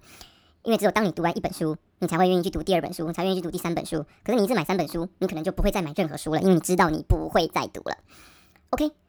。因为只有当你读完一本书，你才会愿意去读第二本书，你才愿意去读第三本书。可是你一次买三本书，你可能就不会再买任何书了，因为你知道你不会再读了。OK，